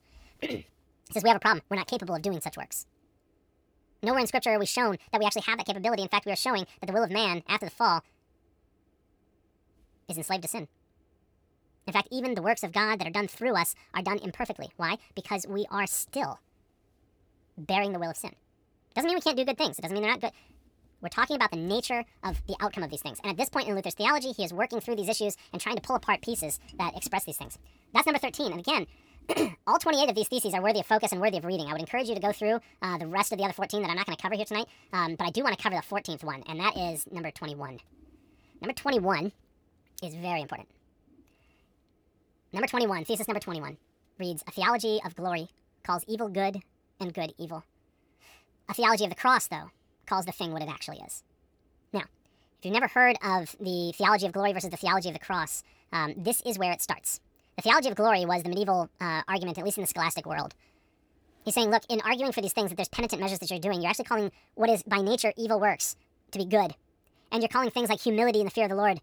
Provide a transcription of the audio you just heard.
he says, We have a problem. We're not capable of doing such works. Nowhere in Scripture are we shown that we actually have that capability. In fact, we are showing that the will of man after the fall is enslaved to sin. In fact, even the works of God that are done through us. Are done imperfectly. Why? Because we are still bearing the will of sin. Doesn't mean we can't do good things. It doesn't mean they're not good. We're talking about the nature of the outcome of these things. And at this point in Luther's theology, he is working through these issues and trying to pull apart pieces that express these things. That's number 13. And again, All 28 of these theses are worthy of focus and worthy of reading. I would encourage you to go through uh, the rest of the other 14 that I'm not going to cover here tonight, um, but I do want to cover the 14th one, and that is number 21. Number 21 is very important. Number 21, thesis number 21, reads A theology of glory calls evil good and good evil. A theology of the cross, though, calls the thing what it actually is. Now, if you've never heard of the theology of glory versus the theology of the cross, um, this is where it starts. The theology of glory was the medieval uh, argument, at least in the scholastic world. He's saying, look, in arguing for these things, that there's penitent measures that you're doing, you're actually calling what is by nature evil works to be good. And you're calling things like humility and the fear of the Lord